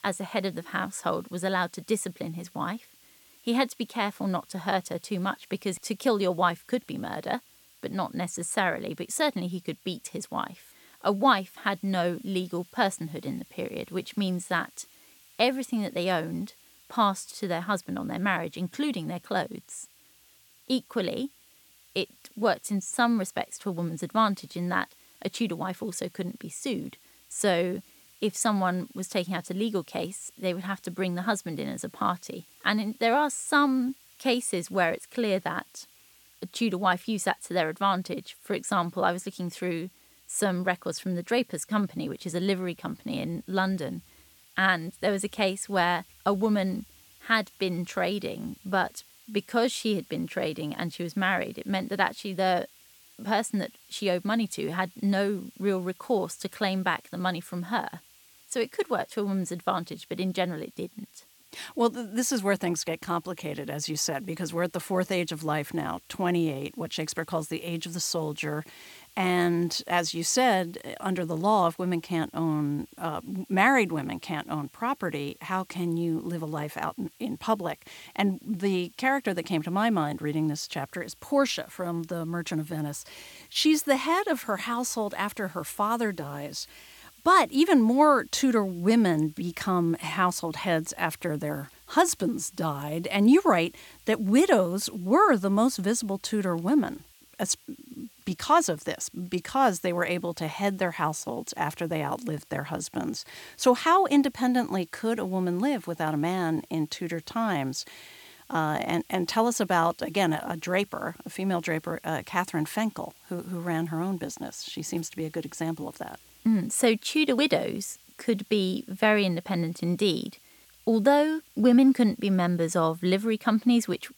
as the head of the household, was allowed to discipline his wife. He had to be careful not to hurt her too much because to kill your wife could be murder, but not necessarily. But certainly he could beat his wife. A wife had no legal personhood in the period, which means that. Everything that they owned passed to their husband on their marriage, including their clothes. Equally, it worked in some respects to a woman's advantage in that a Tudor wife also couldn't be sued. So, if someone was taking out a legal case, they would have to bring the husband in as a party. And in, there are some cases where it's clear that a Tudor wife used that to their advantage. For example, I was looking through some records from the Draper's Company, which is a livery company in London. And there was a case where a woman had been trading, but because she had been trading and she was married, it meant that actually the person that she owed money to had no real recourse to claim back the money from her. So it could work to a woman's advantage, but in general, it didn't well this is where things get complicated as you said because we're at the fourth age of life now 28 what shakespeare calls the age of the soldier and as you said under the law if women can't own uh, married women can't own property how can you live a life out in public and the character that came to my mind reading this chapter is portia from the merchant of venice she's the head of her household after her father dies but even more Tudor women become household heads after their husbands died. And you write that widows were the most visible Tudor women because of this, because they were able to head their households after they outlived their husbands. So, how independently could a woman live without a man in Tudor times? Uh, and, and tell us about, again, a, a draper, a female draper, uh, Catherine Fenkel, who, who ran her own business. She seems to be a good example of that. So, Tudor widows could be very independent indeed. Although women couldn't be members of livery companies, which